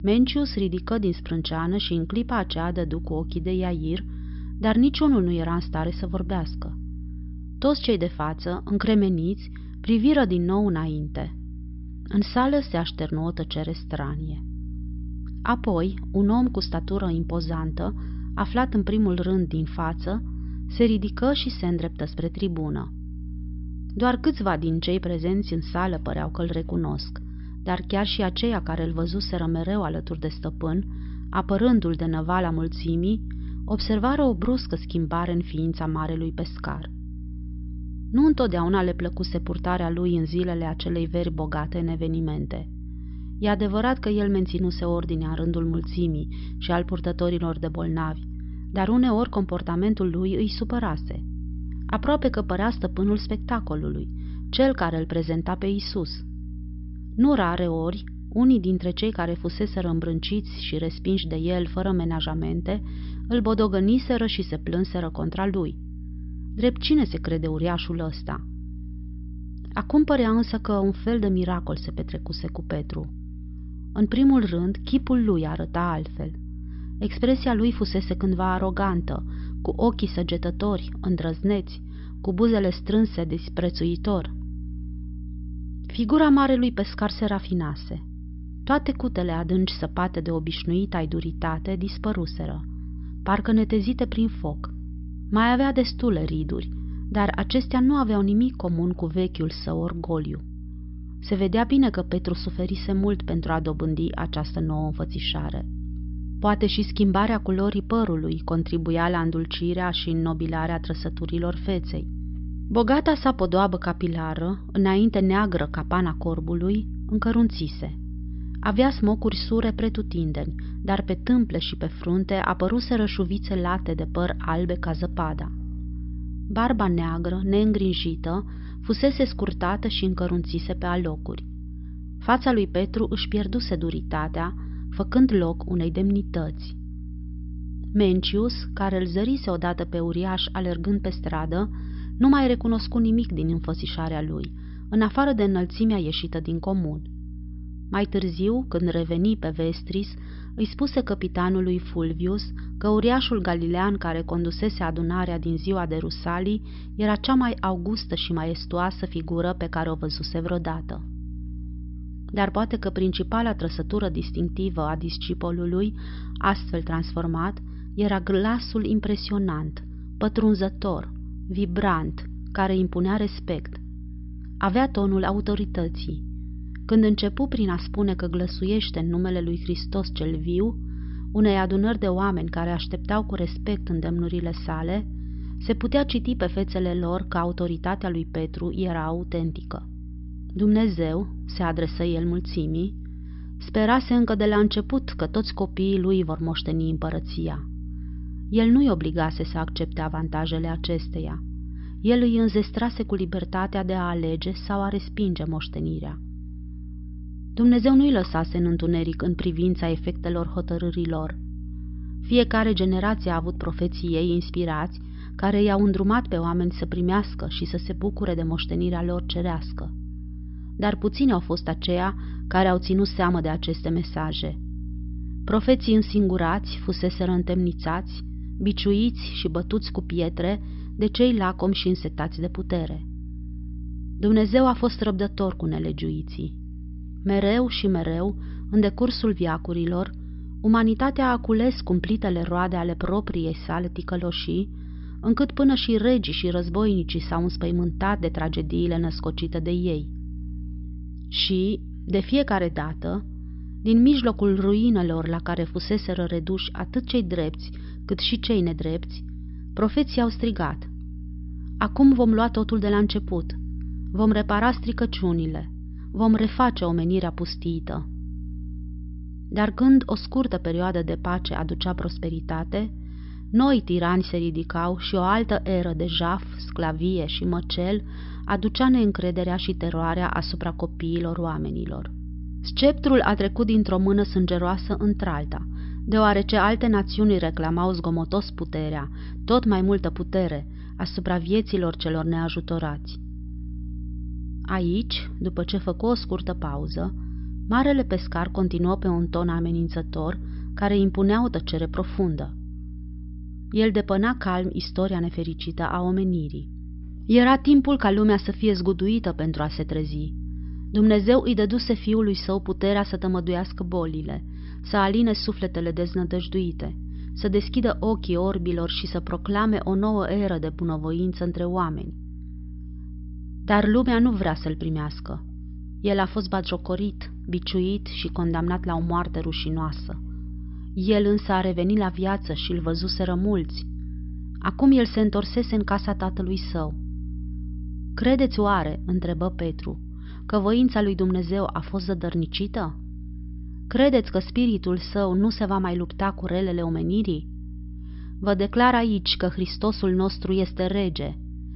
Mencius ridică din sprânceană și în clipa aceea dădu cu ochii de Iair, dar niciunul nu era în stare să vorbească. Toți cei de față, încremeniți, priviră din nou înainte. În sală se așternu o tăcere stranie. Apoi, un om cu statură impozantă, aflat în primul rând din față, se ridică și se îndreptă spre tribună. Doar câțiva din cei prezenți în sală păreau că îl recunosc, dar chiar și aceia care îl văzuseră mereu alături de stăpân, apărându-l de năvala mulțimii, observară o bruscă schimbare în ființa marelui pescar. Nu întotdeauna le plăcuse purtarea lui în zilele acelei veri bogate în evenimente. E adevărat că el menținuse ordinea rândul mulțimii și al purtătorilor de bolnavi, dar uneori comportamentul lui îi supărase, aproape că părea stăpânul spectacolului, cel care îl prezenta pe Isus. Nu rare ori, unii dintre cei care fusese rămbrânciți și respinși de el fără menajamente, îl bodogăniseră și se plânseră contra lui. Drept cine se crede uriașul ăsta? Acum părea însă că un fel de miracol se petrecuse cu Petru. În primul rând, chipul lui arăta altfel. Expresia lui fusese cândva arrogantă, cu ochii săgetători, îndrăzneți, cu buzele strânse de sprețuitor. Figura marelui pescar se rafinase. Toate cutele adânci săpate de obișnuită ai duritate dispăruseră, parcă netezite prin foc. Mai avea destule riduri, dar acestea nu aveau nimic comun cu vechiul său orgoliu. Se vedea bine că Petru suferise mult pentru a dobândi această nouă înfățișare. Poate și schimbarea culorii părului contribuia la îndulcirea și înnobilarea trăsăturilor feței. Bogata sa podoabă capilară, înainte neagră ca pana corbului, încărunțise. Avea smocuri sure pretutindeni, dar pe tâmple și pe frunte apăruse rășuvițe late de păr albe ca zăpada. Barba neagră, neîngrijită, fusese scurtată și încărunțise pe alocuri. Fața lui Petru își pierduse duritatea, făcând loc unei demnități. Mencius, care îl zărise odată pe uriaș alergând pe stradă, nu mai recunoscu nimic din înfățișarea lui, în afară de înălțimea ieșită din comun. Mai târziu, când reveni pe Vestris, îi spuse capitanului Fulvius că uriașul galilean care condusese adunarea din ziua de Rusalii era cea mai augustă și maestoasă figură pe care o văzuse vreodată dar poate că principala trăsătură distinctivă a discipolului, astfel transformat, era glasul impresionant, pătrunzător, vibrant, care impunea respect. Avea tonul autorității. Când începu prin a spune că glăsuiește în numele lui Hristos cel viu, unei adunări de oameni care așteptau cu respect îndemnurile sale, se putea citi pe fețele lor că autoritatea lui Petru era autentică. Dumnezeu, se adresă el mulțimii, sperase încă de la început că toți copiii lui vor moșteni împărăția. El nu-i obligase să accepte avantajele acesteia. El îi înzestrase cu libertatea de a alege sau a respinge moștenirea. Dumnezeu nu-i lăsase în întuneric în privința efectelor hotărârilor. Fiecare generație a avut profeții ei inspirați, care i-au îndrumat pe oameni să primească și să se bucure de moștenirea lor cerească dar puțini au fost aceia care au ținut seamă de aceste mesaje. Profeții însingurați fusese întemnițați, biciuiți și bătuți cu pietre de cei lacom și însetați de putere. Dumnezeu a fost răbdător cu nelegiuiții. Mereu și mereu, în decursul viacurilor, umanitatea a cules cumplitele roade ale propriei sale ticăloșii, încât până și regii și războinicii s-au înspăimântat de tragediile născocite de ei. Și, de fiecare dată, din mijlocul ruinelor la care fusese reduși atât cei drepți cât și cei nedrepți, profeții au strigat: Acum vom lua totul de la început, vom repara stricăciunile, vom reface omenirea pustită. Dar, când o scurtă perioadă de pace aducea prosperitate noi tirani se ridicau și o altă eră de jaf, sclavie și măcel aducea neîncrederea și teroarea asupra copiilor oamenilor. Sceptrul a trecut dintr-o mână sângeroasă într-alta, deoarece alte națiuni reclamau zgomotos puterea, tot mai multă putere, asupra vieților celor neajutorați. Aici, după ce făcu o scurtă pauză, Marele Pescar continuă pe un ton amenințător care impunea o tăcere profundă. El depăna calm istoria nefericită a omenirii. Era timpul ca lumea să fie zguduită pentru a se trezi. Dumnezeu îi dăduse fiului său puterea să tămăduiască bolile, să aline sufletele deznădăjduite, să deschidă ochii orbilor și să proclame o nouă eră de bunăvoință între oameni. Dar lumea nu vrea să-l primească. El a fost bajocorit, biciuit și condamnat la o moarte rușinoasă. El însă a revenit la viață și îl văzuseră mulți. Acum el se întorsese în casa tatălui său. Credeți oare, întrebă Petru, că voința lui Dumnezeu a fost zădărnicită? Credeți că spiritul său nu se va mai lupta cu relele omenirii? Vă declar aici că Hristosul nostru este rege.